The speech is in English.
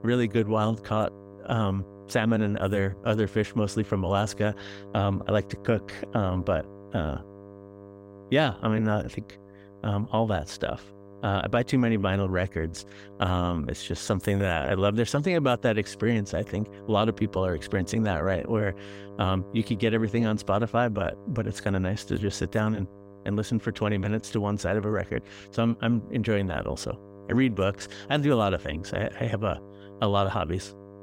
really good wild caught um, salmon and other other fish mostly from Alaska um, I like to cook um, but uh, yeah I mean I think um, all that stuff. Uh, I buy too many vinyl records. Um, it's just something that I love. There's something about that experience. I think a lot of people are experiencing that, right? Where um, you could get everything on Spotify, but but it's kind of nice to just sit down and, and listen for 20 minutes to one side of a record. So I'm I'm enjoying that also. I read books I do a lot of things. I, I have a a lot of hobbies.